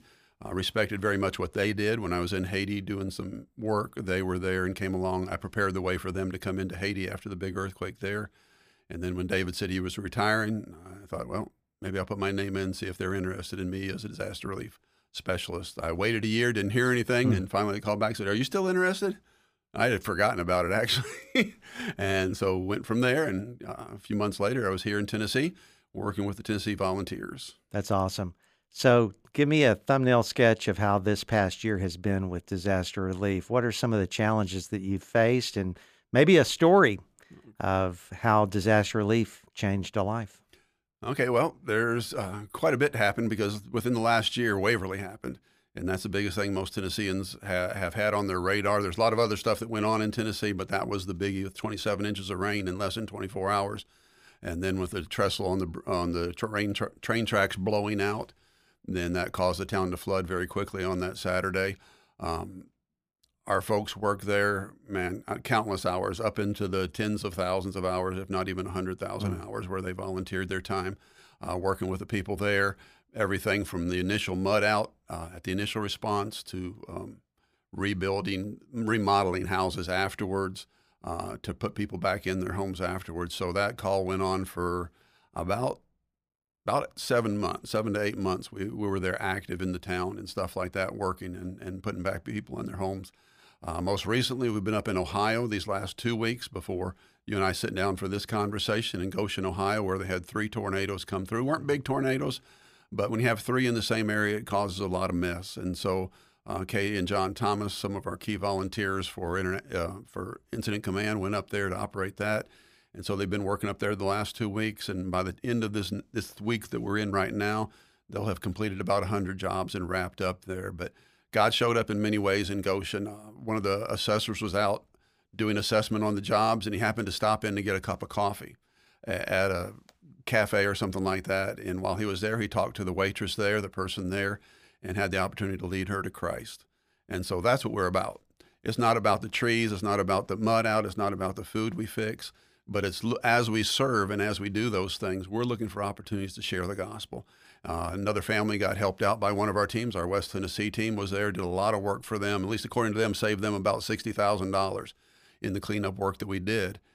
uh, respected very much what they did. When I was in Haiti doing some work, they were there and came along, I prepared the way for them to come into Haiti after the big earthquake there. And then, when David said he was retiring, I thought, well, maybe I'll put my name in, see if they're interested in me as a disaster relief specialist. I waited a year, didn't hear anything, mm-hmm. and finally called back and said, Are you still interested? I had forgotten about it, actually. and so, went from there. And a few months later, I was here in Tennessee working with the Tennessee volunteers. That's awesome. So, give me a thumbnail sketch of how this past year has been with disaster relief. What are some of the challenges that you've faced? And maybe a story of how disaster relief changed a life okay well there's uh, quite a bit happened because within the last year waverly happened and that's the biggest thing most tennesseans ha- have had on their radar there's a lot of other stuff that went on in tennessee but that was the biggie with 27 inches of rain in less than 24 hours and then with the trestle on the on the train tra- tra- train tracks blowing out then that caused the town to flood very quickly on that saturday um, our folks work there, man, countless hours, up into the tens of thousands of hours, if not even 100,000 hours, where they volunteered their time uh, working with the people there. Everything from the initial mud out uh, at the initial response to um, rebuilding, remodeling houses afterwards uh, to put people back in their homes afterwards. So that call went on for about, about seven months, seven to eight months. We, we were there active in the town and stuff like that, working and, and putting back people in their homes. Uh, most recently we've been up in ohio these last two weeks before you and i sit down for this conversation in goshen ohio where they had three tornadoes come through weren't big tornadoes but when you have three in the same area it causes a lot of mess and so uh, kay and john thomas some of our key volunteers for Internet uh, for incident command went up there to operate that and so they've been working up there the last two weeks and by the end of this, this week that we're in right now they'll have completed about 100 jobs and wrapped up there but God showed up in many ways in Goshen. Uh, one of the assessors was out doing assessment on the jobs, and he happened to stop in to get a cup of coffee a- at a cafe or something like that. And while he was there, he talked to the waitress there, the person there, and had the opportunity to lead her to Christ. And so that's what we're about. It's not about the trees, it's not about the mud out, it's not about the food we fix. But it's, as we serve and as we do those things, we're looking for opportunities to share the gospel. Uh, another family got helped out by one of our teams. Our West Tennessee team was there, did a lot of work for them, at least according to them, saved them about $60,000 in the cleanup work that we did.